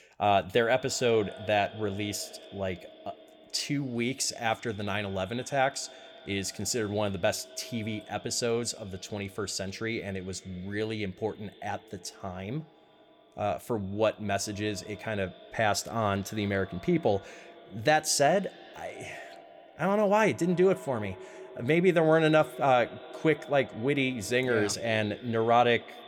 uh, their episode that released like uh, two weeks after the 9 11 attacks is considered one of the best TV episodes of the 21st century. And it was really important at the time uh, for what messages it kind of passed on to the American people. That said, I. I don't know why it didn't do it for me. Maybe there weren't enough uh, quick, like witty zingers yeah. and neurotic uh,